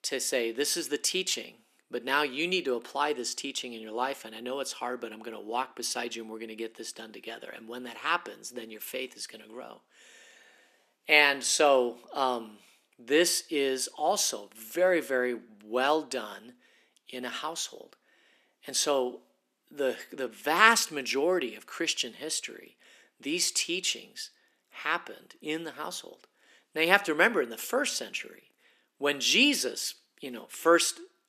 to say this is the teaching but now you need to apply this teaching in your life and i know it's hard but i'm going to walk beside you and we're going to get this done together and when that happens then your faith is going to grow and so um, this is also very very well done in a household and so the the vast majority of christian history these teachings happened in the household now you have to remember in the first century when jesus you know first